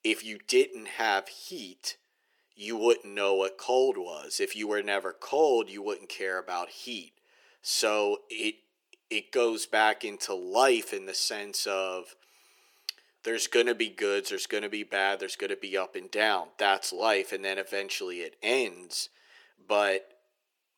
if you didn't have heat you wouldn't know what cold was if you were never cold you wouldn't care about heat so it it goes back into life in the sense of there's going to be goods there's going to be bad there's going to be up and down that's life and then eventually it ends but